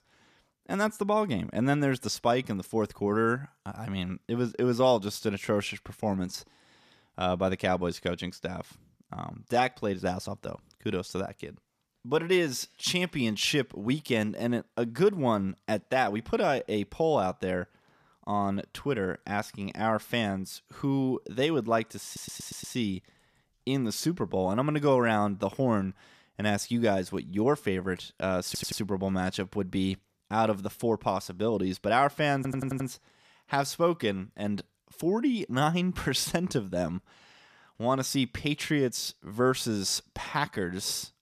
and that's the ball game. And then there's the spike in the fourth quarter. I mean, it was it was all just an atrocious performance uh, by the Cowboys coaching staff. Um, Dak played his ass off though. Kudos to that kid. But it is championship weekend, and a good one at that. We put a, a poll out there on Twitter asking our fans who they would like to see in the Super Bowl. And I'm going to go around the horn and ask you guys what your favorite uh, Super Bowl matchup would be out of the four possibilities. But our fans have spoken, and 49% of them want to see Patriots versus Packers.